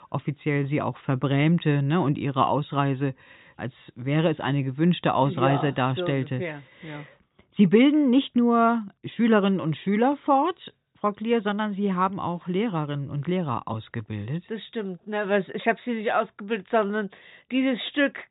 offiziell sie auch verbrämte ne, und ihre Ausreise, als wäre es eine gewünschte Ausreise, ja, darstellte. So ungefähr, ja. Sie bilden nicht nur Schülerinnen und Schüler fort. Frau Klier, sondern Sie haben auch Lehrerinnen und Lehrer ausgebildet. Das stimmt. Ne? Ich habe Sie nicht ausgebildet, sondern dieses Stück